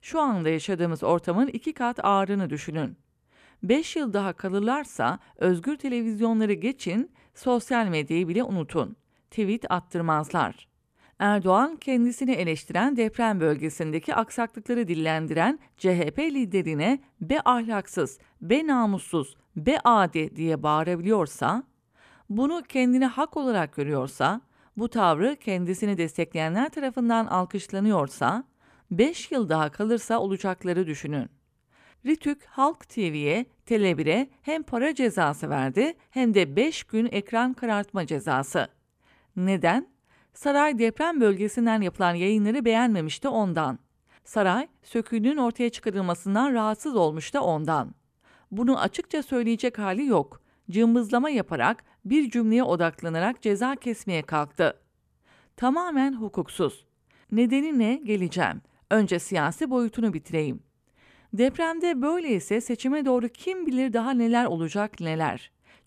Şu anda yaşadığımız ortamın iki kat ağrını düşünün. Beş yıl daha kalırlarsa özgür televizyonları geçin, sosyal medyayı bile unutun. Tweet attırmazlar. Erdoğan kendisini eleştiren deprem bölgesindeki aksaklıkları dillendiren CHP liderine be ahlaksız, be namussuz, be adi diye bağırabiliyorsa, bunu kendine hak olarak görüyorsa, bu tavrı kendisini destekleyenler tarafından alkışlanıyorsa, 5 yıl daha kalırsa olacakları düşünün. Ritük Halk TV'ye, Telebir'e hem para cezası verdi hem de 5 gün ekran karartma cezası. Neden? Saray deprem bölgesinden yapılan yayınları beğenmemiş ondan. Saray, söküğünün ortaya çıkarılmasından rahatsız olmuş ondan. Bunu açıkça söyleyecek hali yok cımbızlama yaparak bir cümleye odaklanarak ceza kesmeye kalktı. Tamamen hukuksuz. Nedeni ne geleceğim? Önce siyasi boyutunu bitireyim. Depremde böyleyse seçime doğru kim bilir daha neler olacak, neler.